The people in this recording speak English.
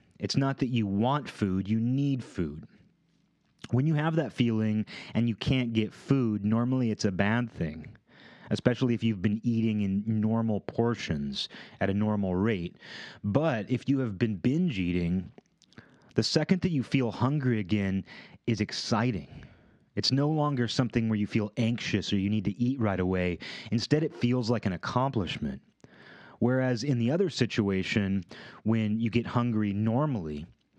it's not that you want food you need food when you have that feeling and you can't get food normally it's a bad thing especially if you've been eating in normal portions at a normal rate but if you have been binge eating the second that you feel hungry again is exciting it's no longer something where you feel anxious or you need to eat right away instead it feels like an accomplishment whereas in the other situation when you get hungry normally